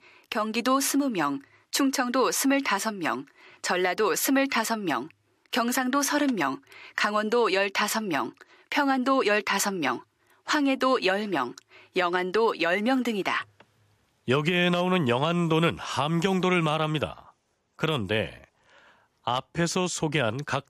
경기도 20명, 충청도 25명, 전라도 25명, 경상도 30명, 강원도 15명, 평안도 15명, 황해도 10명, 영안도 10명 등이다. 여기에 나오는 영안도는 함경도를 말합니다. 그런데 앞에서 소개한 각